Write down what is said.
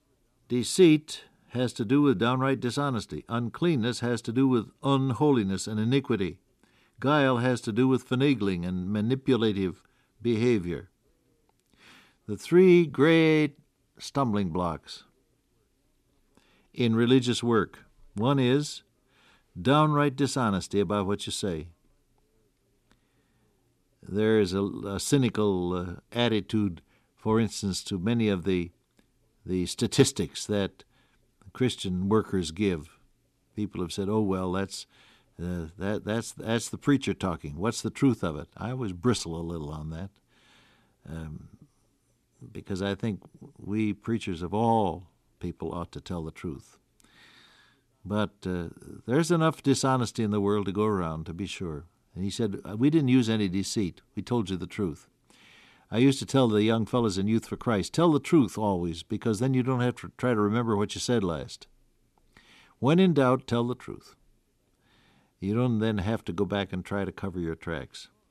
Deceit has to do with downright dishonesty. Uncleanness has to do with unholiness and iniquity. Guile has to do with finagling and manipulative behavior. The three great stumbling blocks in religious work one is downright dishonesty about what you say, there is a, a cynical uh, attitude. For instance, to many of the, the statistics that Christian workers give, people have said, Oh, well, that's, uh, that, that's, that's the preacher talking. What's the truth of it? I always bristle a little on that um, because I think we preachers of all people ought to tell the truth. But uh, there's enough dishonesty in the world to go around, to be sure. And he said, We didn't use any deceit, we told you the truth. I used to tell the young fellows in youth for Christ, Tell the truth always, because then you don't have to try to remember what you said last. When in doubt, tell the truth. You don't then have to go back and try to cover your tracks.